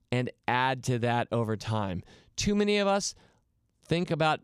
and add to that over time. Too many of us think about